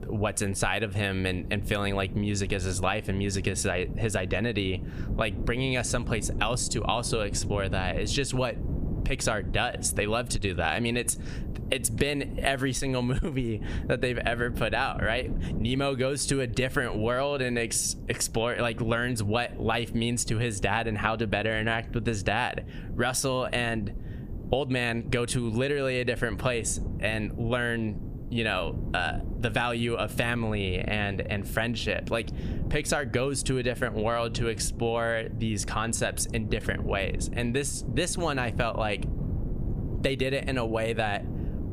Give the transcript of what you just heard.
what's inside of him and and feeling like music is his life and music is his identity, like bringing us someplace else to also explore that is just what Pixar does. They love to do that. I mean, it's it's been every single movie that they've ever put out, right? Nemo goes to a different world and ex- explores, like, learns what life means to his dad and how to better interact with his dad. Russell and Old man go to literally a different place and learn, you know, uh, the value of family and and friendship. Like Pixar goes to a different world to explore these concepts in different ways. And this this one I felt like they did it in a way that